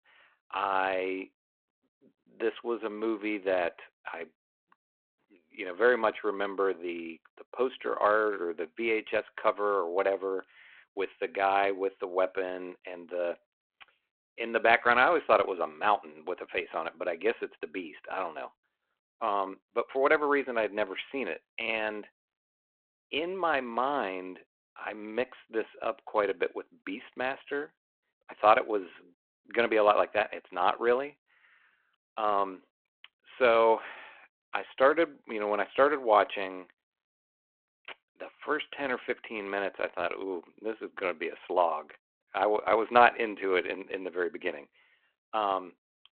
I this was a movie that I you know very much remember the the poster art or the VHS cover or whatever with the guy with the weapon and the in the background, I always thought it was a mountain with a face on it, but I guess it's the beast. I don't know. Um, but for whatever reason, I'd never seen it. And in my mind, I mixed this up quite a bit with Beastmaster. I thought it was going to be a lot like that. It's not really. Um, so I started, you know, when I started watching the first 10 or 15 minutes, I thought, ooh, this is going to be a slog. I, w- I was not into it in in the very beginning. Um